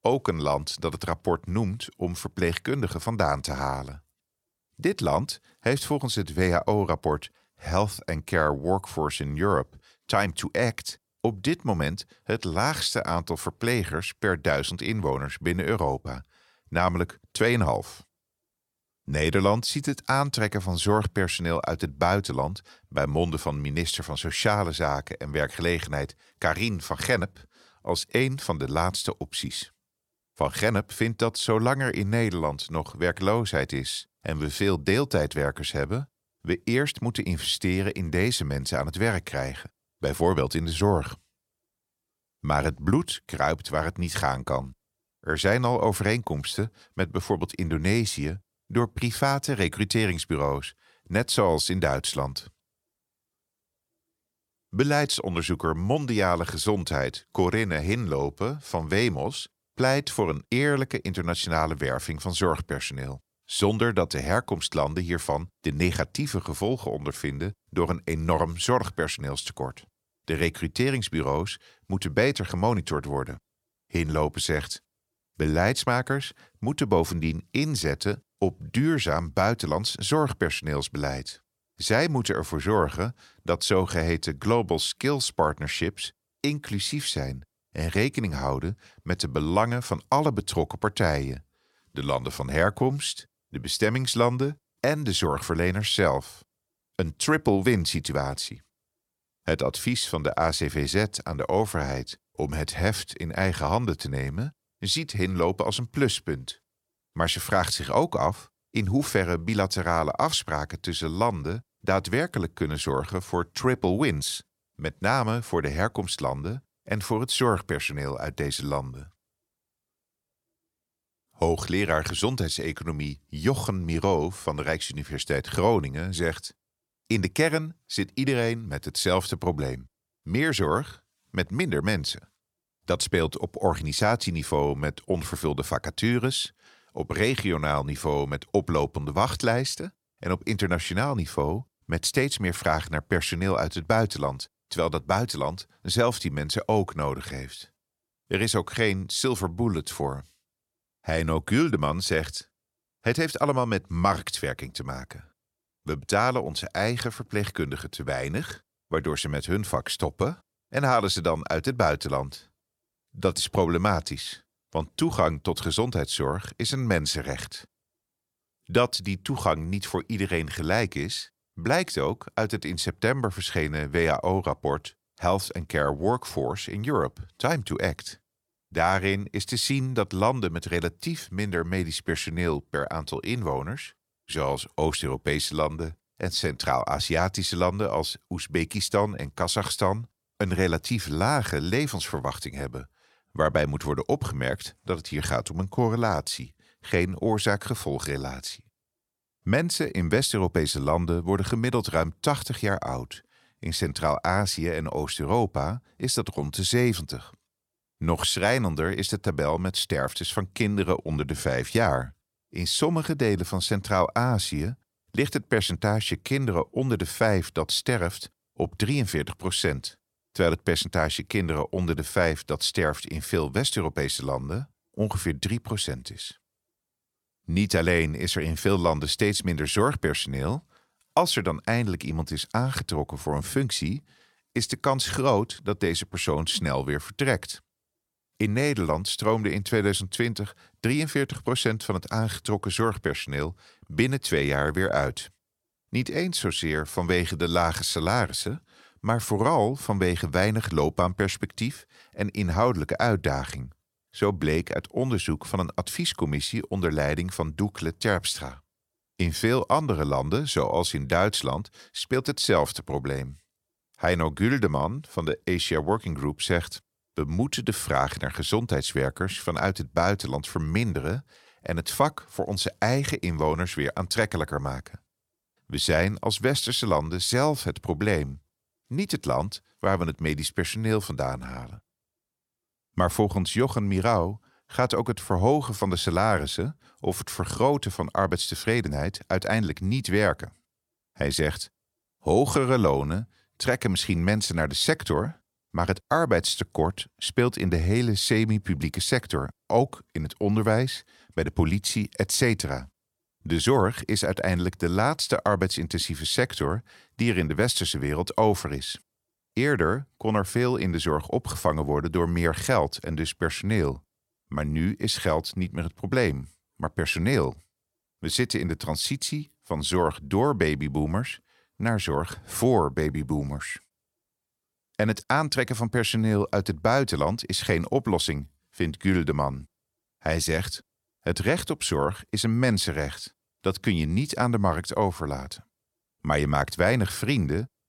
ook een land dat het rapport noemt om verpleegkundigen vandaan te halen. Dit land heeft volgens het WHO-rapport Health and Care Workforce in Europe Time to Act. Op dit moment het laagste aantal verplegers per duizend inwoners binnen Europa, namelijk 2,5. Nederland ziet het aantrekken van zorgpersoneel uit het buitenland bij monden van minister van Sociale Zaken en Werkgelegenheid Karine van Gennep als een van de laatste opties. Van Gennep vindt dat zolang er in Nederland nog werkloosheid is en we veel deeltijdwerkers hebben, we eerst moeten investeren in deze mensen aan het werk krijgen. Bijvoorbeeld in de zorg. Maar het bloed kruipt waar het niet gaan kan. Er zijn al overeenkomsten met bijvoorbeeld Indonesië door private recruteringsbureaus, net zoals in Duitsland. Beleidsonderzoeker Mondiale Gezondheid Corinne Hinlopen van Wemos pleit voor een eerlijke internationale werving van zorgpersoneel. Zonder dat de herkomstlanden hiervan de negatieve gevolgen ondervinden door een enorm zorgpersoneelstekort. De recruteringsbureaus moeten beter gemonitord worden. Hinlopen zegt: beleidsmakers moeten bovendien inzetten op duurzaam buitenlands zorgpersoneelsbeleid. Zij moeten ervoor zorgen dat zogeheten Global Skills Partnerships inclusief zijn en rekening houden met de belangen van alle betrokken partijen. De landen van herkomst, de bestemmingslanden en de zorgverleners zelf. Een triple win situatie. Het advies van de ACVZ aan de overheid om het heft in eigen handen te nemen ziet Hinlopen als een pluspunt. Maar ze vraagt zich ook af in hoeverre bilaterale afspraken tussen landen daadwerkelijk kunnen zorgen voor triple wins, met name voor de herkomstlanden en voor het zorgpersoneel uit deze landen. Hoogleraar gezondheidseconomie Jochen Miro van de Rijksuniversiteit Groningen zegt: In de kern zit iedereen met hetzelfde probleem. Meer zorg met minder mensen. Dat speelt op organisatieniveau met onvervulde vacatures, op regionaal niveau met oplopende wachtlijsten en op internationaal niveau met steeds meer vraag naar personeel uit het buitenland, terwijl dat buitenland zelf die mensen ook nodig heeft. Er is ook geen silver bullet voor. Heino Guldeman zegt, het heeft allemaal met marktwerking te maken. We betalen onze eigen verpleegkundigen te weinig, waardoor ze met hun vak stoppen, en halen ze dan uit het buitenland. Dat is problematisch, want toegang tot gezondheidszorg is een mensenrecht. Dat die toegang niet voor iedereen gelijk is, blijkt ook uit het in september verschenen WHO-rapport Health and Care Workforce in Europe, Time to Act. Daarin is te zien dat landen met relatief minder medisch personeel per aantal inwoners, zoals Oost-Europese landen en Centraal-Aziatische landen als Oezbekistan en Kazachstan, een relatief lage levensverwachting hebben. Waarbij moet worden opgemerkt dat het hier gaat om een correlatie, geen oorzaak-gevolgrelatie. Mensen in West-Europese landen worden gemiddeld ruim 80 jaar oud. In Centraal-Azië en Oost-Europa is dat rond de 70. Nog schrijnender is de tabel met sterftes van kinderen onder de 5 jaar. In sommige delen van Centraal-Azië ligt het percentage kinderen onder de 5 dat sterft op 43%, terwijl het percentage kinderen onder de 5 dat sterft in veel West-Europese landen ongeveer 3% is. Niet alleen is er in veel landen steeds minder zorgpersoneel, als er dan eindelijk iemand is aangetrokken voor een functie, is de kans groot dat deze persoon snel weer vertrekt. In Nederland stroomde in 2020 43% van het aangetrokken zorgpersoneel binnen twee jaar weer uit. Niet eens zozeer vanwege de lage salarissen, maar vooral vanwege weinig loopbaanperspectief en inhoudelijke uitdaging. Zo bleek uit onderzoek van een adviescommissie onder leiding van Doekle Terpstra. In veel andere landen, zoals in Duitsland, speelt hetzelfde probleem. Heino Guldeman van de Asia Working Group zegt. We moeten de vraag naar gezondheidswerkers vanuit het buitenland verminderen en het vak voor onze eigen inwoners weer aantrekkelijker maken. We zijn als westerse landen zelf het probleem, niet het land waar we het medisch personeel vandaan halen. Maar volgens Jochen Mirau gaat ook het verhogen van de salarissen of het vergroten van arbeidstevredenheid uiteindelijk niet werken. Hij zegt: Hogere lonen trekken misschien mensen naar de sector. Maar het arbeidstekort speelt in de hele semi-publieke sector, ook in het onderwijs, bij de politie, etc. De zorg is uiteindelijk de laatste arbeidsintensieve sector die er in de westerse wereld over is. Eerder kon er veel in de zorg opgevangen worden door meer geld en dus personeel. Maar nu is geld niet meer het probleem, maar personeel. We zitten in de transitie van zorg door babyboomers naar zorg voor babyboomers. En het aantrekken van personeel uit het buitenland is geen oplossing, vindt de Man. Hij zegt, het recht op zorg is een mensenrecht, dat kun je niet aan de markt overlaten. Maar je maakt weinig vrienden